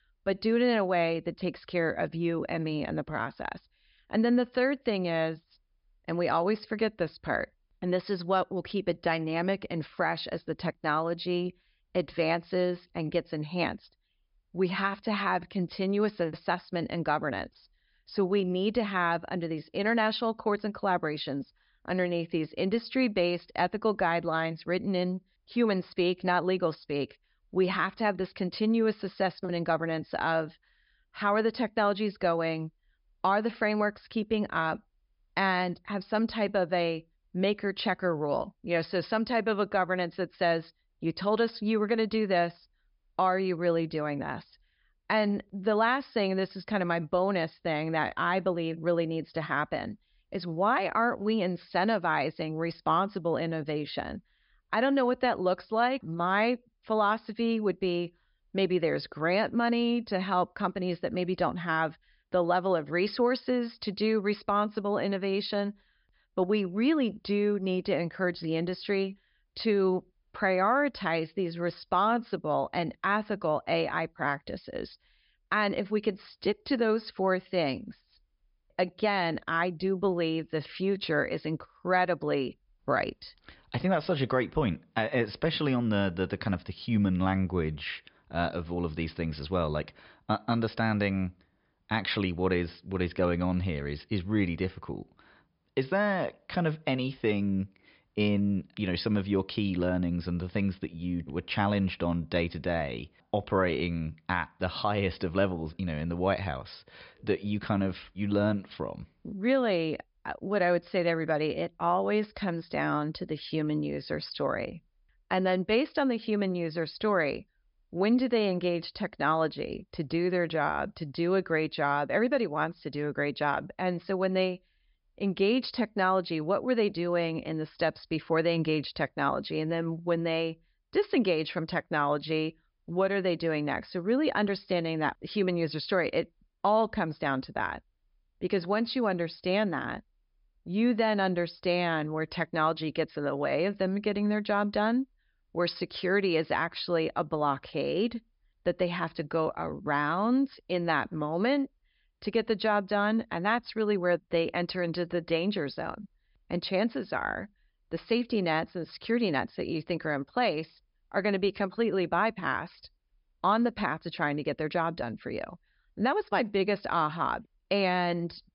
but do it in a way that takes care of you and me and the process. And then the third thing is, and we always forget this part, and this is what will keep it dynamic and fresh as the technology advances and gets enhanced we have to have continuous assessment and governance so we need to have under these international courts and collaborations underneath these industry-based ethical guidelines written in human speak not legal speak we have to have this continuous assessment and governance of how are the technologies going are the frameworks keeping up and have some type of a maker checker rule you know so some type of a governance that says you told us you were going to do this. Are you really doing this? And the last thing, this is kind of my bonus thing that I believe really needs to happen, is why aren't we incentivizing responsible innovation? I don't know what that looks like. My philosophy would be maybe there's grant money to help companies that maybe don't have the level of resources to do responsible innovation, but we really do need to encourage the industry to prioritize these responsible and ethical ai practices and if we could stick to those four things again i do believe the future is incredibly bright i think that's such a great point especially on the, the, the kind of the human language uh, of all of these things as well like uh, understanding actually what is what is going on here is is really difficult is there kind of anything in you know some of your key learnings and the things that you were challenged on day to day operating at the highest of levels you know in the white house that you kind of you learned from really what i would say to everybody it always comes down to the human user story and then based on the human user story when do they engage technology to do their job to do a great job everybody wants to do a great job and so when they Engage technology, what were they doing in the steps before they engaged technology? And then when they disengage from technology, what are they doing next? So, really understanding that human user story, it all comes down to that. Because once you understand that, you then understand where technology gets in the way of them getting their job done, where security is actually a blockade that they have to go around in that moment. To get the job done. And that's really where they enter into the danger zone. And chances are the safety nets and security nets that you think are in place are going to be completely bypassed on the path to trying to get their job done for you. And that was but, my biggest aha. And